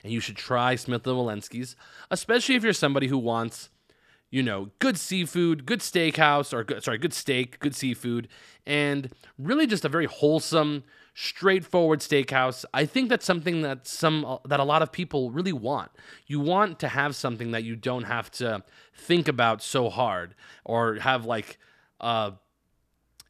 and you should try Smith Walensky's, especially if you're somebody who wants, you know, good seafood, good steakhouse or good sorry, good steak, good seafood, and really just a very wholesome, straightforward steakhouse. I think that's something that some that a lot of people really want. You want to have something that you don't have to think about so hard or have like a uh,